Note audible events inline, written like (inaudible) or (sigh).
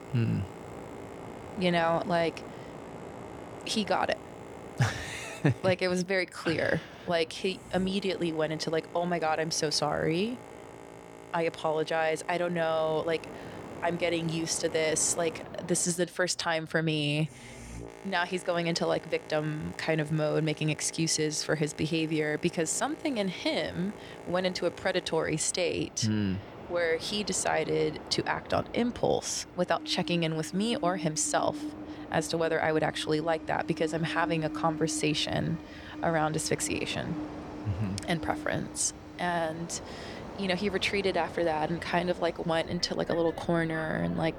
hmm. you know like he got it (laughs) like it was very clear like he immediately went into like oh my god i'm so sorry I apologize. I don't know. Like, I'm getting used to this. Like, this is the first time for me. Now he's going into like victim kind of mode, making excuses for his behavior because something in him went into a predatory state mm. where he decided to act on impulse without checking in with me or himself as to whether I would actually like that because I'm having a conversation around asphyxiation mm-hmm. and preference and you know he retreated after that and kind of like went into like a little corner and